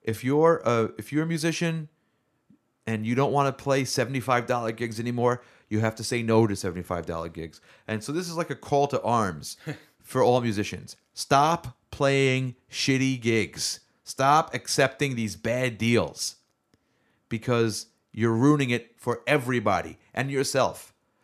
If you're a if you're a musician and you don't want to play $75 gigs anymore, you have to say no to $75 gigs. And so this is like a call to arms for all musicians. Stop playing shitty gigs. Stop accepting these bad deals because you're ruining it for everybody and yourself.